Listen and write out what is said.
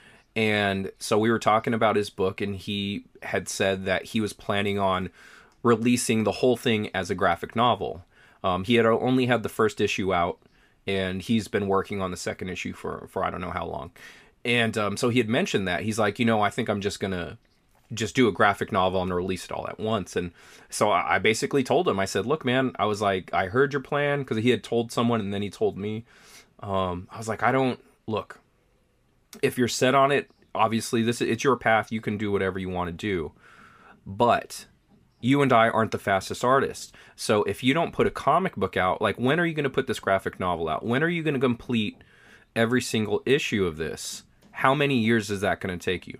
and so we were talking about his book and he had said that he was planning on releasing the whole thing as a graphic novel um he had only had the first issue out and he's been working on the second issue for for I don't know how long and um so he had mentioned that he's like you know I think I'm just going to just do a graphic novel and release it all at once, and so I basically told him. I said, "Look, man, I was like, I heard your plan because he had told someone and then he told me. Um, I was like, I don't look. If you're set on it, obviously this is it's your path. You can do whatever you want to do, but you and I aren't the fastest artists. So if you don't put a comic book out, like when are you going to put this graphic novel out? When are you going to complete every single issue of this? How many years is that going to take you?